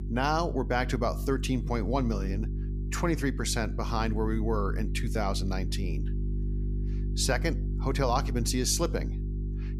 Now we're back to about 13.1 million, 23% behind where we were in 2019. Second, hotel occupancy is slipping.